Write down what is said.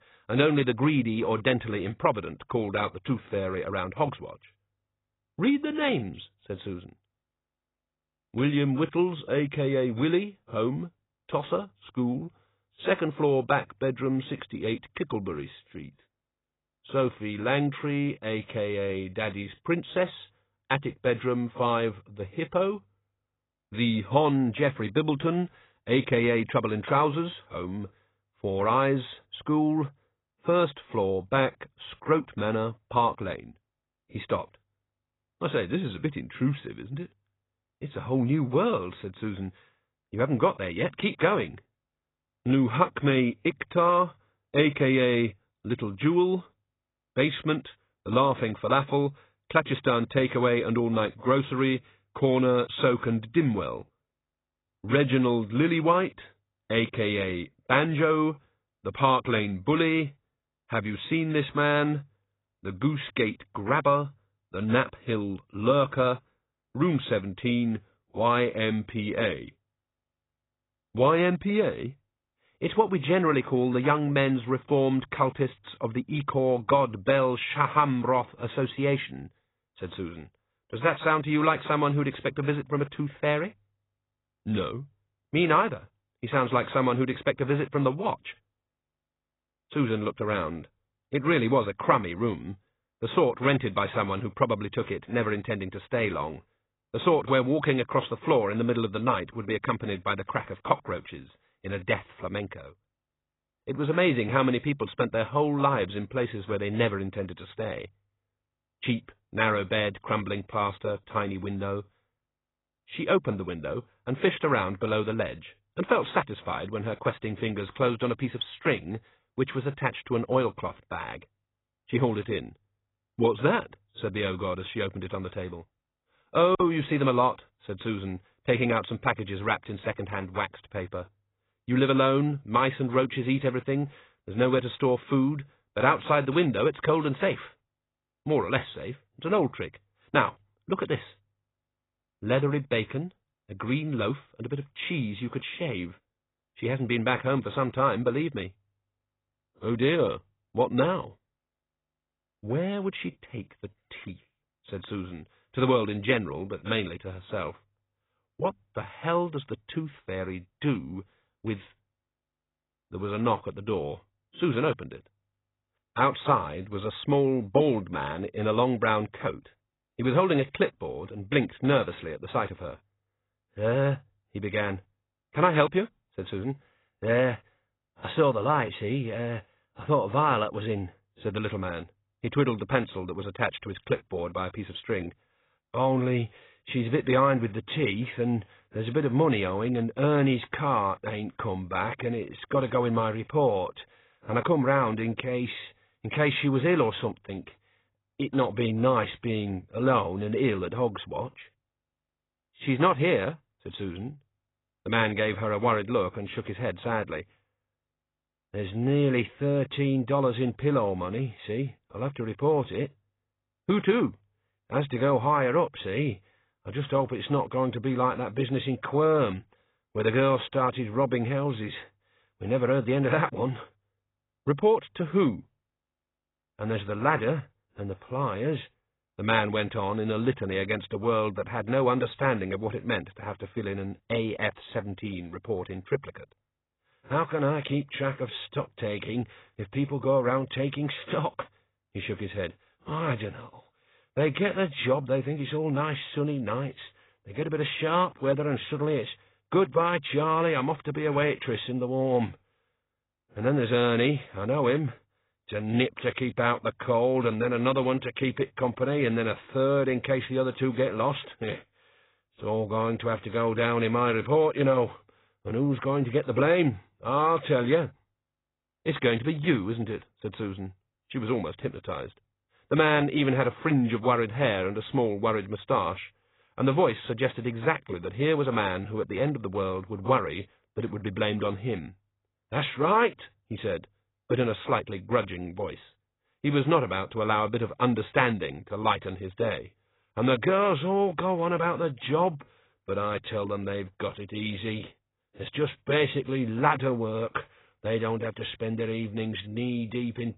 and only the greedy or dentally improvident called out the tooth fairy around Hogswatch. Read the names, said Susan. William Whittles, aka Willie, home, Tosser, School, Second Floor Back Bedroom, 68 Kicklebury Street. Sophie Langtree, aka Daddy's Princess, Attic bedroom five, the Hippo, the Hon Geoffrey Bibbleton, A.K.A. Trouble in Trousers, home, four eyes school, first floor back, Scroat Manor, Park Lane. He stopped. I say, this is a bit intrusive, isn't it? It's a whole new world," said Susan. "You haven't got there yet. Keep going. New Huckme Iktar, A.K.A. Little Jewel, basement, the Laughing Falafel. Clutchistan Takeaway and All Night Grocery, Corner Soak and Dimwell. Reginald Lillywhite, AKA Banjo, The Park Lane Bully, Have You Seen This Man? The Goosegate Grabber, The Knapp Hill Lurker, Room 17, YMPA. YMPA? It's what we generally call the young men's reformed cultists of the E.Cor God Bell Shahamroth Association. Said Susan. Does that sound to you like someone who'd expect a visit from a tooth fairy? No. Me neither. He sounds like someone who'd expect a visit from the watch. Susan looked around. It really was a crummy room. The sort rented by someone who probably took it never intending to stay long. The sort where walking across the floor in the middle of the night would be accompanied by the crack of cockroaches in a death flamenco. It was amazing how many people spent their whole lives in places where they never intended to stay. Cheap. Narrow bed, crumbling plaster, tiny window. She opened the window and fished around below the ledge, and felt satisfied when her questing fingers closed on a piece of string which was attached to an oilcloth bag. She hauled it in. What's that? said the O God as she opened it on the table. Oh, you see them a lot, said Susan, taking out some packages wrapped in second hand waxed paper. You live alone, mice and roaches eat everything, there's nowhere to store food, but outside the window it's cold and safe. More or less safe. It's an old trick. Now, look at this. Leathery bacon, a green loaf, and a bit of cheese you could shave. She hasn't been back home for some time, believe me. Oh dear, what now? Where would she take the teeth? said Susan, to the world in general, but mainly to herself. What the hell does the tooth fairy do with. There was a knock at the door. Susan opened it. Outside was a small, bald man in a long brown coat. He was holding a clipboard and blinked nervously at the sight of her. Er, uh, he began. Can I help you? said Susan. Er, uh, I saw the light, see? Er, uh, I thought Violet was in, said the little man. He twiddled the pencil that was attached to his clipboard by a piece of string. Only she's a bit behind with the teeth, and there's a bit of money owing, and Ernie's cart ain't come back, and it's got to go in my report, and I come round in case. In case she was ill or something, it not being nice being alone and ill at Hogswatch. She's not here, said Susan. The man gave her a worried look and shook his head sadly. There's nearly thirteen dollars in pillow money, see. I'll have to report it. Who to? Has to go higher up, see. I just hope it's not going to be like that business in Querm, where the girls started robbing houses. We never heard the end of that one. Report to who? And there's the ladder and the pliers, the man went on in a litany against a world that had no understanding of what it meant to have to fill in an AF 17 report in triplicate. How can I keep track of stock taking if people go around taking stock? He shook his head. Oh, I dunno. They get the job, they think it's all nice sunny nights. They get a bit of sharp weather, and suddenly it's goodbye, Charlie. I'm off to be a waitress in the warm. And then there's Ernie, I know him. It's a nip to keep out the cold, and then another one to keep it company, and then a third in case the other two get lost. it's all going to have to go down in my report, you know, and who's going to get the blame? I'll tell you, it's going to be you, isn't it? Said Susan. She was almost hypnotized. The man even had a fringe of worried hair and a small worried moustache, and the voice suggested exactly that here was a man who, at the end of the world, would worry that it would be blamed on him. That's right, he said. But in a slightly grudging voice. He was not about to allow a bit of understanding to lighten his day. And the girls all go on about the job, but I tell them they've got it easy. It's just basically ladder work. They don't have to spend their evenings knee deep in